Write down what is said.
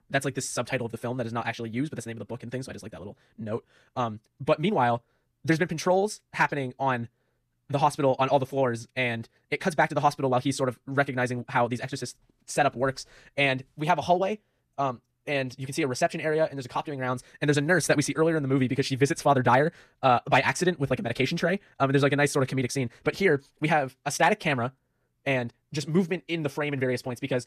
that's like this subtitle of the film that is not actually used, but that's the name of the book and things. So I just like that little note. Um, but meanwhile, there's been patrols happening on the hospital on all the floors and. It cuts back to the hospital while he's sort of recognizing how these exorcist setup works. And we have a hallway, um, and you can see a reception area, and there's a cop doing rounds, and there's a nurse that we see earlier in the movie because she visits Father Dyer uh by accident with like a medication tray. Um and there's like a nice sort of comedic scene. But here we have a static camera and just movement in the frame in various points because